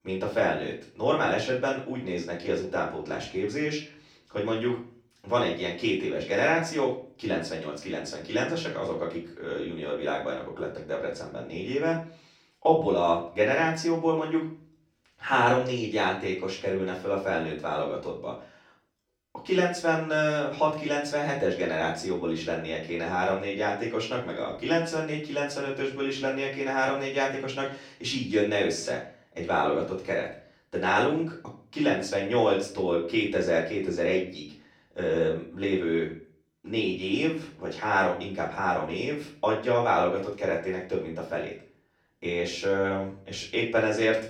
mint a felnőtt. Normál esetben úgy néz ki az utánpótlás képzés, hogy mondjuk van egy ilyen két éves generáció, 98-99-esek, azok, akik junior világbajnokok lettek Debrecenben négy éve. Abból a generációból mondjuk 3-4 játékos kerülne föl a felnőtt válogatottba. A 96-97-es generációból is lennie kéne 3-4 játékosnak, meg a 94-95-ösből is lennie kéne 3-4 játékosnak, és így jönne össze egy válogatott keret. De nálunk a 98-tól 2000-2001-ig lévő négy év, vagy három, inkább három év adja a válogatott keretének több, mint a felét. És és éppen ezért